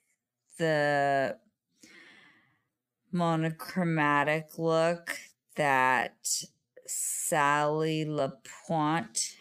the monochromatic look that. Sally Lapointe